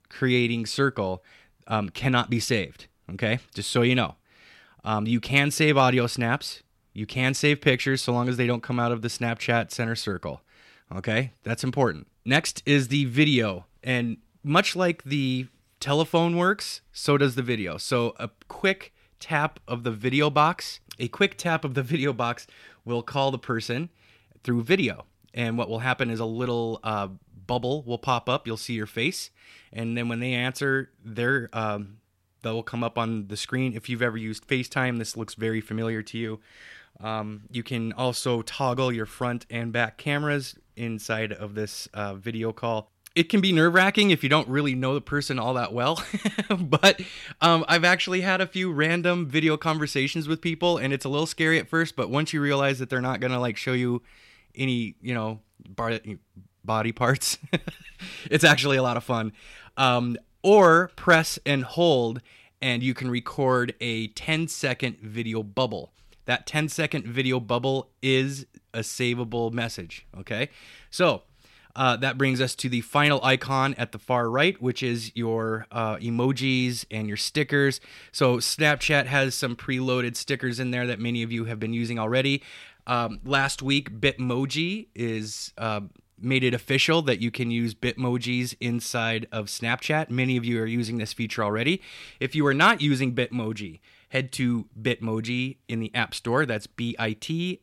creating circle um, cannot be saved, okay? Just so you know, um, you can save audio snaps you can save pictures so long as they don't come out of the snapchat center circle. okay, that's important. next is the video. and much like the telephone works, so does the video. so a quick tap of the video box, a quick tap of the video box will call the person through video. and what will happen is a little uh, bubble will pop up. you'll see your face. and then when they answer, um, that will come up on the screen. if you've ever used facetime, this looks very familiar to you. Um, you can also toggle your front and back cameras inside of this uh, video call. It can be nerve wracking if you don't really know the person all that well, but um, I've actually had a few random video conversations with people, and it's a little scary at first, but once you realize that they're not gonna like show you any, you know, bar- body parts, it's actually a lot of fun. Um, or press and hold, and you can record a 10 second video bubble. That 10 second video bubble is a savable message. Okay. So uh, that brings us to the final icon at the far right, which is your uh, emojis and your stickers. So Snapchat has some preloaded stickers in there that many of you have been using already. Um, last week, Bitmoji is. Uh, Made it official that you can use Bitmojis inside of Snapchat. Many of you are using this feature already. If you are not using Bitmoji, head to Bitmoji in the App Store. That's B I T